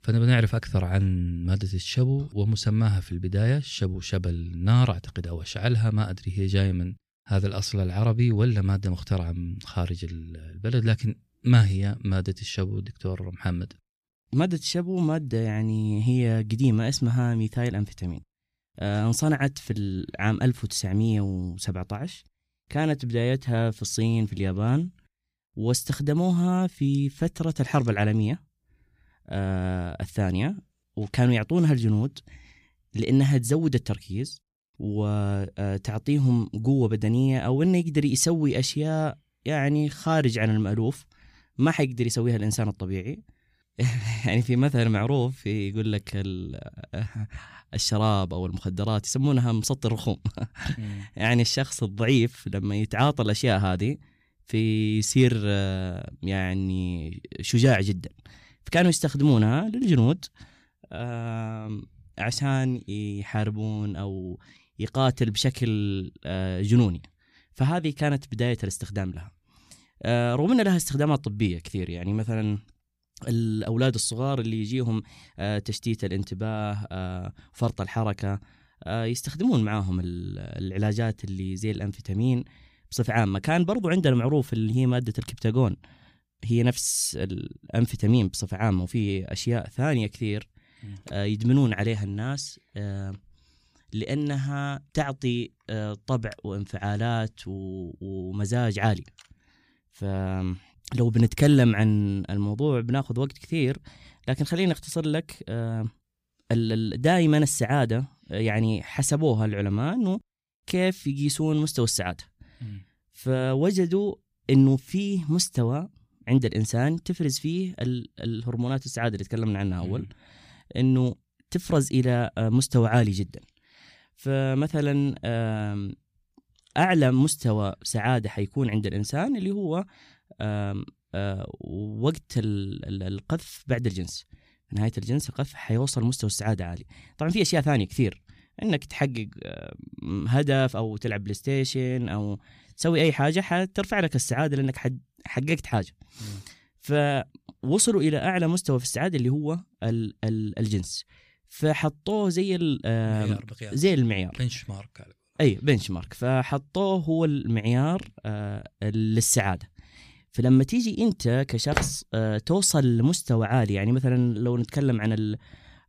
فنبي نعرف اكثر عن ماده الشبو ومسماها في البدايه الشبو شبل نار اعتقد او اشعلها ما ادري هي جايه من هذا الاصل العربي ولا ماده مخترعه من خارج البلد لكن ما هي مادة الشبو دكتور محمد؟ مادة الشبو مادة يعني هي قديمة اسمها ميثايل أمفيتامين انصنعت آه في العام 1917 كانت بدايتها في الصين في اليابان واستخدموها في فترة الحرب العالمية آه الثانية وكانوا يعطونها الجنود لأنها تزود التركيز وتعطيهم قوة بدنية أو إنه يقدر يسوي أشياء يعني خارج عن المألوف ما حيقدر يسويها الانسان الطبيعي يعني في مثل معروف يقول لك الشراب او المخدرات يسمونها مسطر الخوم يعني الشخص الضعيف لما يتعاطى الاشياء هذه في يصير يعني شجاع جدا فكانوا يستخدمونها للجنود عشان يحاربون او يقاتل بشكل جنوني فهذه كانت بدايه الاستخدام لها رغم انها لها استخدامات طبيه كثير يعني مثلا الاولاد الصغار اللي يجيهم تشتيت الانتباه فرط الحركه يستخدمون معاهم العلاجات اللي زي الانفيتامين بصفة عامة كان برضو عندنا معروف اللي هي مادة الكبتاجون هي نفس الأنفيتامين بصفة عامة وفي أشياء ثانية كثير يدمنون عليها الناس لأنها تعطي طبع وانفعالات ومزاج عالي فلو بنتكلم عن الموضوع بناخذ وقت كثير لكن خليني اختصر لك دائما السعاده يعني حسبوها العلماء انه كيف يقيسون مستوى السعاده. فوجدوا انه في مستوى عند الانسان تفرز فيه الهرمونات السعاده اللي تكلمنا عنها اول انه تفرز الى مستوى عالي جدا. فمثلا اعلى مستوى سعاده حيكون عند الانسان اللي هو وقت القف بعد الجنس نهايه الجنس القف حيوصل مستوى السعادة عالي طبعا في اشياء ثانيه كثير انك تحقق هدف او تلعب بلاي ستيشن او تسوي اي حاجه حترفع لك السعاده لانك حققت حاجه مم. فوصلوا الى اعلى مستوى في السعاده اللي هو ال- ال- الجنس فحطوه زي المعيار زي المعيار بنش مارك اي بنش مارك فحطوه هو المعيار للسعاده فلما تيجي انت كشخص توصل لمستوى عالي يعني مثلا لو نتكلم عن